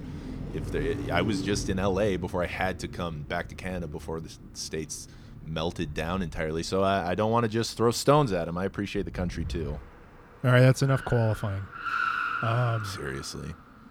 if there, i was just in la before i had to come back to canada before the states melted down entirely so i, I don't want to just throw stones at them i appreciate the country too all right that's enough qualifying um, Seriously.